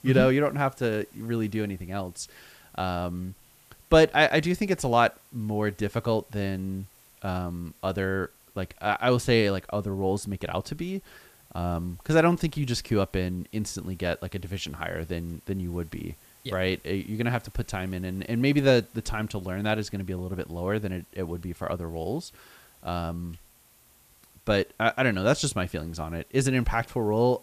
know, you don't have to really do anything else. Um, but I, I do think it's a lot more difficult than um, other like I, I will say like other roles make it out to be because um, i don't think you just queue up and instantly get like a division higher than than you would be yeah. right you're gonna have to put time in and, and maybe the, the time to learn that is going to be a little bit lower than it, it would be for other roles um but I, I don't know that's just my feelings on it is it an impactful role